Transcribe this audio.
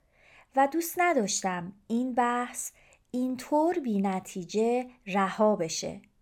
و دوست نداشتم این بحث این طور بی نتیجه رها بشه